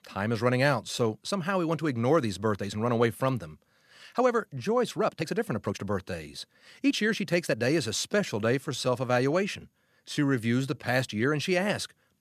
Time is running out, so somehow we want to ignore these birthdays and run away from them. However, Joyce Rupp takes a different approach to birthdays. Each year, she takes that day as a special day for self-evaluation. She reviews the past year, and she asks,